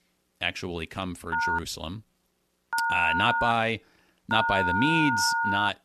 actually come for Jerusalem, uh, not by not by the Medes, not